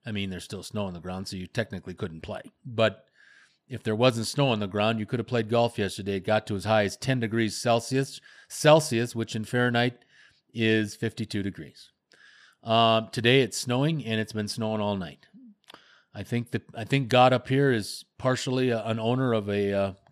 i mean there's still snow on the ground so you technically couldn't play but if there wasn't snow on the ground you could have played golf yesterday it got to as high as 10 degrees celsius celsius which in fahrenheit is 52 degrees uh, today it's snowing and it's been snowing all night i think that i think god up here is partially a, an owner of a, a